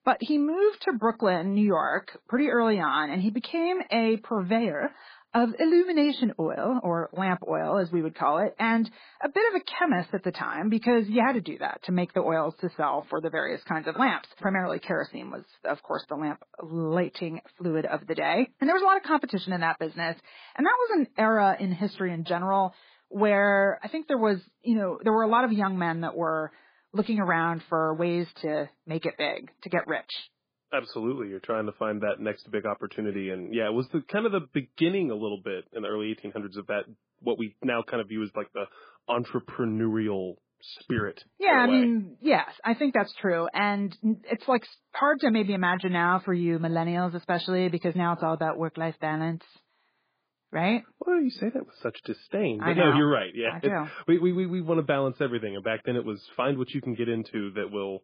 but he moved to brooklyn new york pretty early on and he became a purveyor of illumination oil or lamp oil as we would call it and a bit of a chemist at the time because you had to do that to make the oils to sell for the various kinds of lamps primarily kerosene was of course the lamp lighting fluid of the day and there was a lot of competition in that business and that was an era in history in general where i think there was you know there were a lot of young men that were looking around for ways to make it big to get rich Absolutely. You're trying to find that next big opportunity. And yeah, it was the kind of the beginning a little bit in the early 1800s of that, what we now kind of view as like the entrepreneurial spirit. Yeah, I way. mean, yes, I think that's true. And it's like hard to maybe imagine now for you millennials, especially because now it's all about work life balance, right? Well, you say that with such disdain. But I know. no, you're right. Yeah. I do. It's, we we, we, we want to balance everything. And back then it was find what you can get into that will